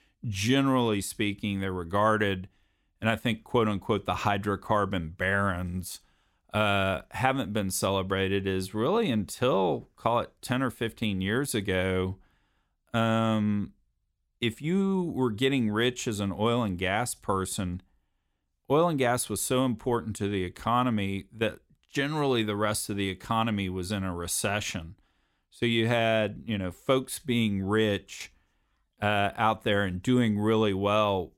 generally speaking, they're regarded, and I think, quote unquote, the hydrocarbon barons uh, haven't been celebrated, is really until, call it 10 or 15 years ago, um, if you were getting rich as an oil and gas person. Oil and gas was so important to the economy that generally the rest of the economy was in a recession. So you had you know folks being rich uh, out there and doing really well